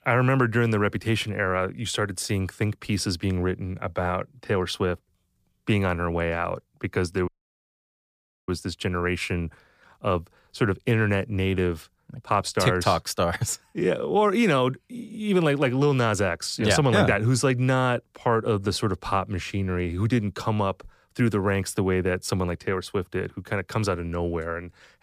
I remember during the reputation era, you started seeing think pieces being written about Taylor Swift being on her way out because there was this generation of sort of internet native. Like pop stars, TikTok stars, yeah, or you know, even like like Lil Nas X, you know, yeah, someone yeah. like that, who's like not part of the sort of pop machinery, who didn't come up through the ranks the way that someone like Taylor Swift did, who kind of comes out of nowhere and